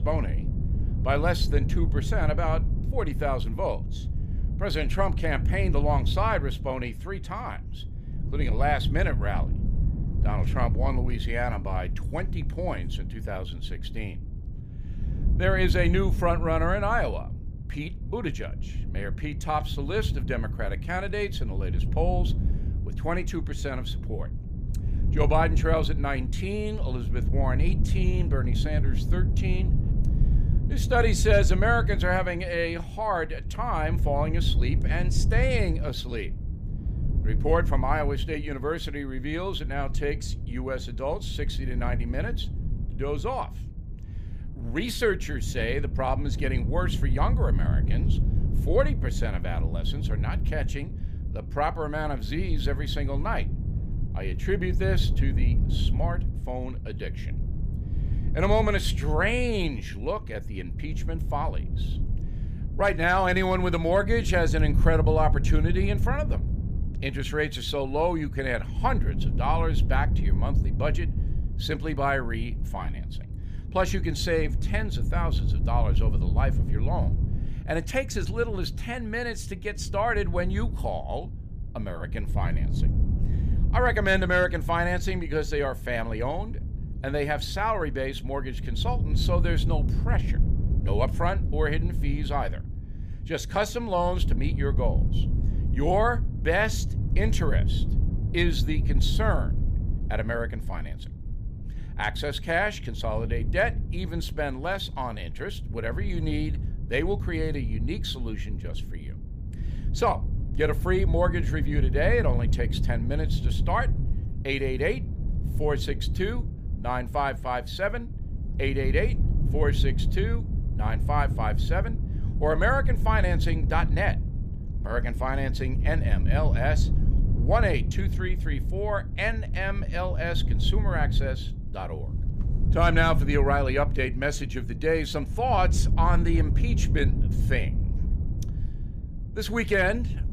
by less than 2%, about 40,000 votes. President Trump campaigned alongside Rasponi three times, including a last minute rally. Donald Trump won Louisiana by 20 points in 2016. There is a new frontrunner in Iowa, Pete Buttigieg. Mayor Pete tops the list of Democratic candidates in the latest polls with 22% of support. Joe Biden trails at 19, Elizabeth Warren, 18, Bernie Sanders, 13. This study says Americans are having a hard time falling asleep and staying asleep. The report from Iowa State University reveals it now takes U.S. adults 60 to 90 minutes to doze off. Researchers say the problem is getting worse for younger Americans. 40% of adolescents are not catching the proper amount of Z's every single night. I attribute this to the smartphone addiction. In a moment, a strange look at the impeachment follies. Right now, anyone with a mortgage has an incredible opportunity in front of them. Interest rates are so low you can add hundreds of dollars back to your monthly budget simply by refinancing. Plus, you can save tens of thousands of dollars over the life of your loan. And it takes as little as 10 minutes to get started when you call American Financing. I recommend American Financing because they are family owned and they have salary based mortgage consultants, so there's no pressure, no upfront or hidden fees either. Just custom loans to meet your goals. Your best interest is the concern at American Financing. Access cash, consolidate debt, even spend less on interest. Whatever you need, they will create a unique solution just for you. So, get a free mortgage review today. It only takes 10 minutes to start. 888 462 9557. 888 462 9557. Or AmericanFinancing.net. American Financing, NMLS, 1 8 NMLS, consumeraccess.org. Time now for the O'Reilly Update message of the day. Some thoughts on the impeachment thing. This weekend,